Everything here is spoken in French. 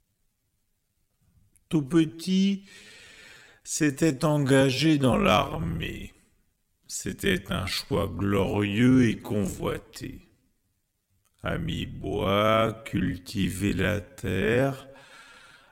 Tout petit, s'était engagé dans l'armée. C'était un choix glorieux et convoité. Ami bois, cultivait la terre,